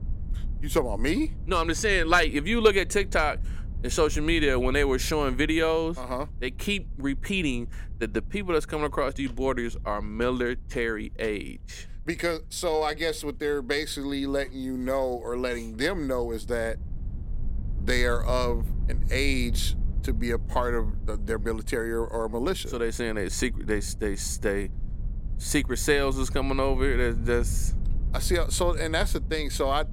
you talking about me no i'm just saying like if you look at tiktok in social media when they were showing videos uh-huh. they keep repeating that the people that's coming across these borders are military age because so i guess what they're basically letting you know or letting them know is that they are of an age to be a part of their military or, or militia so they are saying they secret they they stay secret sales is coming over that's just i see so and that's the thing so i